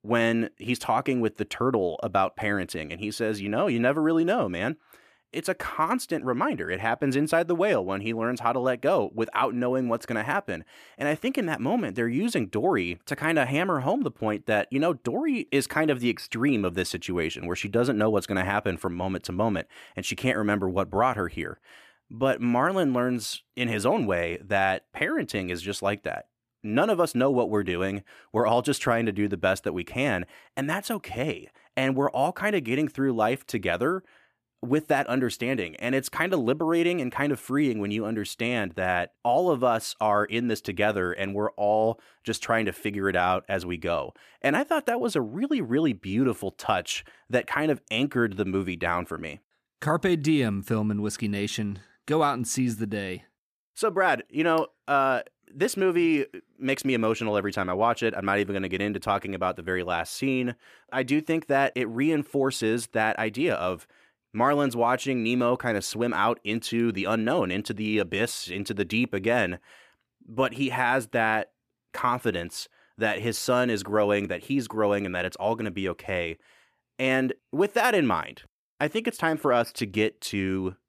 When he's talking with the turtle about parenting, and he says, You know, you never really know, man. It's a constant reminder. It happens inside the whale when he learns how to let go without knowing what's gonna happen. And I think in that moment, they're using Dory to kind of hammer home the point that, you know, Dory is kind of the extreme of this situation where she doesn't know what's gonna happen from moment to moment, and she can't remember what brought her here. But Marlin learns in his own way that parenting is just like that none of us know what we're doing. We're all just trying to do the best that we can and that's okay. And we're all kind of getting through life together with that understanding. And it's kind of liberating and kind of freeing when you understand that all of us are in this together and we're all just trying to figure it out as we go. And I thought that was a really, really beautiful touch that kind of anchored the movie down for me. Carpe diem film and whiskey nation go out and seize the day. So Brad, you know, uh, this movie makes me emotional every time I watch it. I'm not even going to get into talking about the very last scene. I do think that it reinforces that idea of Marlon's watching Nemo kind of swim out into the unknown, into the abyss, into the deep again. But he has that confidence that his son is growing, that he's growing, and that it's all going to be okay. And with that in mind, I think it's time for us to get to